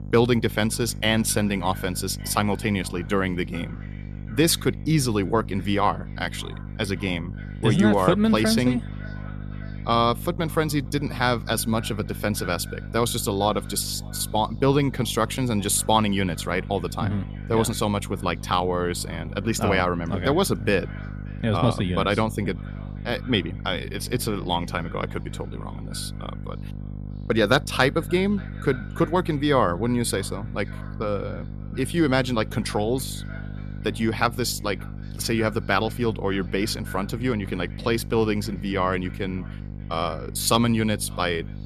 building defenses and sending offenses simultaneously during the game. This could easily work in VR actually as a game where Isn't you that are Footman placing. Frenzy? Uh, Footman Frenzy didn't have as much of a defensive aspect. That was just a lot of just spawn, building constructions and just spawning units right all the time. Mm-hmm. There yeah. wasn't so much with like towers, and at least the oh, way I remember, okay. there was a bit. It was uh, mostly units, but I don't think it. Uh, maybe I, it's it's a long time ago. I could be totally wrong on this, uh, but but yeah, that type of game could, could work in VR, wouldn't you say so? Like the if you imagine like controls that you have this like say you have the battlefield or your base in front of you, and you can like place buildings in VR, and you can uh, summon units by